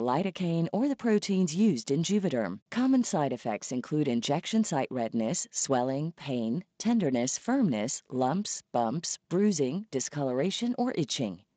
lidocaine or the proteins used in Juvederm. Common side effects include injection site redness, swelling, pain, tenderness, firmness, lumps, bumps, bruising, discoloration or itching.